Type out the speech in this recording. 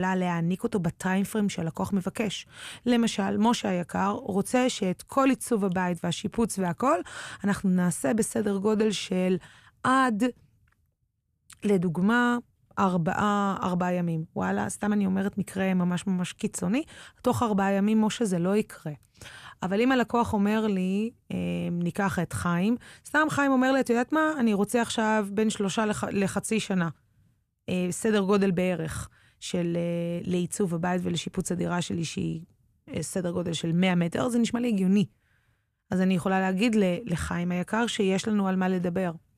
להעניק אותו בטיימפרים שהלקוח מבקש. למשל, משה היקר רוצה שאת כל עיצוב הבית והשיפוץ והכול, אנחנו נעשה בסדר גודל של עד, לדוגמה, ארבעה, ארבעה ימים. וואלה, סתם אני אומרת מקרה ממש ממש קיצוני. תוך ארבעה ימים, משה, זה לא יקרה. אבל אם הלקוח אומר לי, אה, ניקח את חיים, סתם חיים אומר לי, את יודעת מה? אני רוצה עכשיו בין שלושה לח... לחצי שנה. סדר גודל בערך של לעיצוב הבית ולשיפוץ הדירה שלי, שהיא סדר גודל של 100 מטר, זה נשמע לי הגיוני. אז אני יכולה להגיד ל- לחיים היקר שיש לנו על מה לדבר.